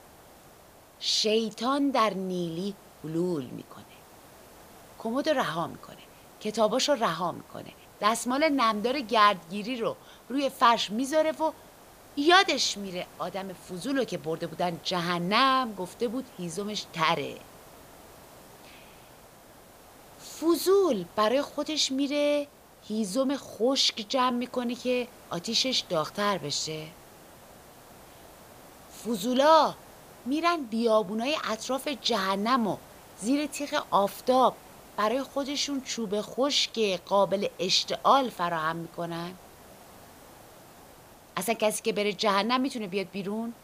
شیطان در نیلی حلول میکنه. کمد رو رها میکنه. کتاباش رو رها میکنه. دستمال نمدار گردگیری رو روی فرش میذاره و یادش میره آدم فضول رو که برده بودن جهنم گفته بود هیزمش تره. فوزول برای خودش میره هیزم خشک جمع میکنه که آتیشش داختر بشه فوزولا میرن بیابونای اطراف جهنم و زیر تیغ آفتاب برای خودشون چوب خشک قابل اشتعال فراهم میکنن اصلا کسی که بره جهنم میتونه بیاد بیرون